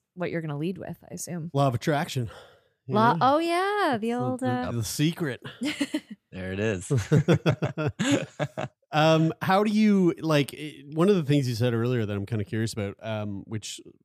what you're gonna lead with, I assume. Law of attraction. La- oh yeah, the old uh- the, the, the secret. there it is. um, how do you like? One of the things you said earlier that I'm kind of curious about, um, which